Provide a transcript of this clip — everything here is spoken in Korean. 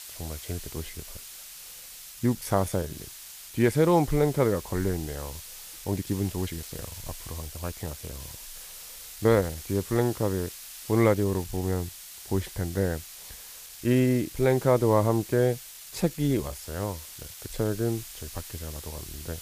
정말 재밌게 노시길 바랄게요. 6441님, 뒤에 새로운 플랜카드가 걸려있네요. 어디 기분 좋으시겠어요. 앞으로 항상 화이팅 하세요. 네, 뒤에 플랜카드 오늘 라디오로 보면 보이실 텐데, 이 플랜카드와 함께 책이 왔어요. 네, 그 책은 저기 밖에 제가 놔둬 갔는데,